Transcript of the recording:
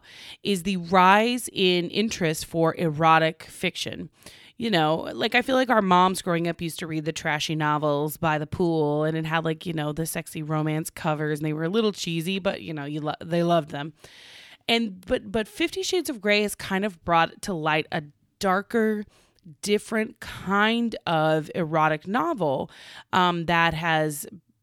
is the rise in interest for erotic fiction. You know, like I feel like our moms growing up used to read the trashy novels by the pool, and it had like you know the sexy romance covers, and they were a little cheesy, but you know you lo- they loved them. And but but Fifty Shades of Grey has kind of brought to light a darker, different kind of erotic novel um, that has